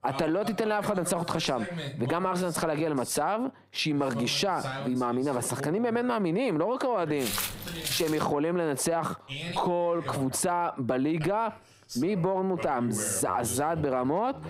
אתה לא תיתן לאף אחד לנצח אותך שם. וגם ארסנד צריכה להגיע למצב שהיא מרגישה והיא מאמינה, והשחקנים באמת מאמינים, לא רק האוהדים, שהם יכולים לנצח כל קבוצה בליגה, מבורן מותאם, זעזעת ברמות,